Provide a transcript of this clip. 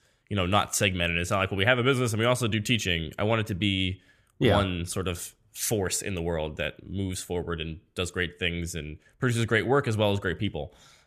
you know, not segmented. It's not like, well, we have a business and we also do teaching. I want it to be yeah. one sort of Force in the world that moves forward and does great things and produces great work as well as great people